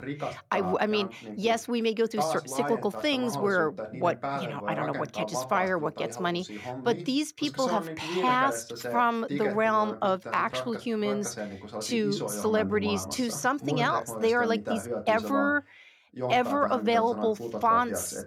I, w- I mean, yes, we may go through cer- cyclical things where what, you know, I don't know what catches fire, what gets money, but these people have passed from the realm of actual humans to celebrities to something else. They are like these ever, ever available fonts,